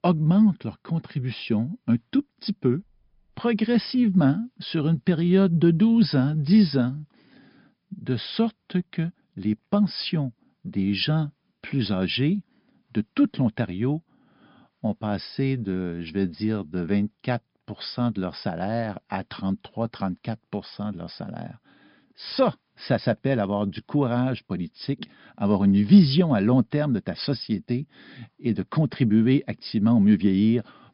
augmentent leur contribution un tout petit peu. Progressivement sur une période de 12 ans, 10 ans, de sorte que les pensions des gens plus âgés de toute l'Ontario ont passé de, je vais dire, de 24 de leur salaire à 33-34 de leur salaire. Ça, ça s'appelle avoir du courage politique, avoir une vision à long terme de ta société et de contribuer activement au mieux vieillir